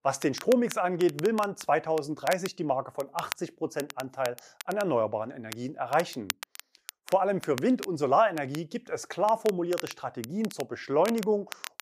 Was den Strommix angeht, will man 2030 die Marke von 80% Anteil an erneuerbaren Energien erreichen. Vor allem für Wind- und Solarenergie gibt es klar formulierte Strategien zur Beschleunigung